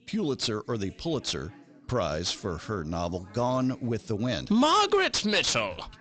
Pulitzer or the Pulitzer Prize for her novel *Gone with the Wind*. Margaret Mitchell.